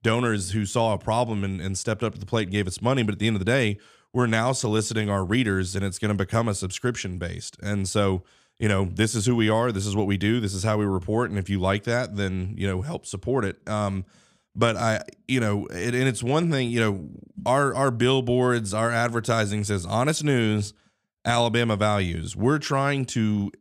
donors who saw a problem and, and stepped up to the plate and gave us money, but at the end of the day, we're now soliciting our readers and it's gonna become a subscription based. And so, you know, this is who we are, this is what we do, this is how we report, and if you like that, then you know, help support it. Um but I you know, it, and it's one thing, you know, our our billboards, our advertising says honest news, Alabama values. We're trying to